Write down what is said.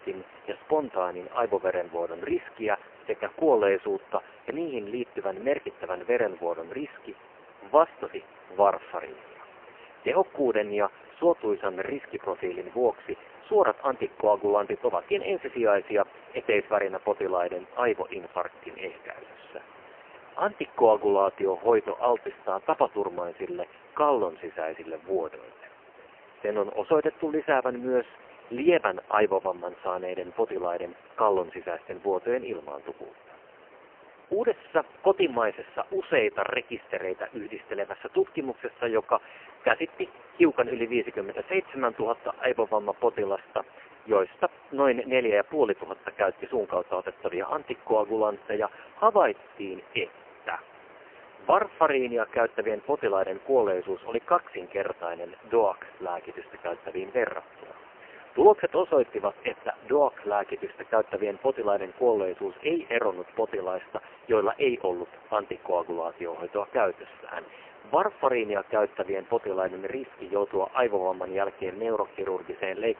ja spontaanin aivoverenvuodon riskiä sekä kuolleisuutta ja niihin liittyvän merkittävän verenvuodon riski vastasi varfariinia. Tehokkuuden ja suotuisan riskiprofiilin vuoksi suorat antikoagulantit ovatkin ensisijaisia eteisvärinä potilaiden aivoinfarktin ehkäisyssä. Antikoagulaatiohoito altistaa tapaturmaisille kallon sisäisille vuodoille. Sen on osoitettu lisäävän myös lievän aivovamman saaneiden potilaiden kallon sisäisten vuotojen ilmaantuvuutta. Uudessa kotimaisessa useita rekistereitä yhdistelevässä tutkimuksessa, joka käsitti hiukan yli 57 000 potilasta, joista noin 4 500 käytti suun kautta otettavia antikoagulantteja, havaittiin, että Varfarinia käyttävien potilaiden kuolleisuus oli kaksinkertainen DOAC-lääkitystä käyttäviin verrattuna. Tulokset osoittivat, että DOAC-lääkitystä käyttävien potilaiden kuolleisuus ei eronnut potilaista, joilla ei ollut antikoagulaatiohoitoa käytössään. Varfarinia käyttävien potilaiden riski joutua aivovamman jälkeen neurokirurgiseen